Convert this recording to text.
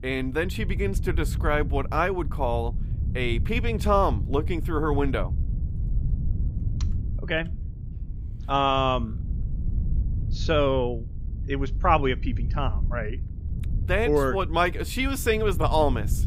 and then she begins to describe what i would call a peeping tom looking through her window okay um so it was probably a peeping tom right that's or, what mike she was saying it was the almas